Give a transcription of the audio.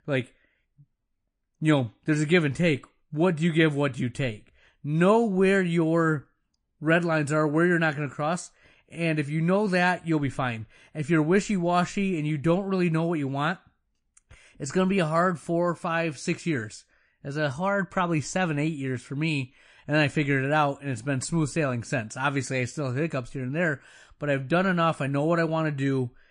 Like, you know, there's a give and take. What do you give? What do you take? Know where your. Red lines are where you're not going to cross. And if you know that, you'll be fine. If you're wishy washy and you don't really know what you want, it's going to be a hard four, five, six years. It's a hard probably seven, eight years for me. And then I figured it out and it's been smooth sailing since. Obviously, I still have hiccups here and there, but I've done enough. I know what I want to do.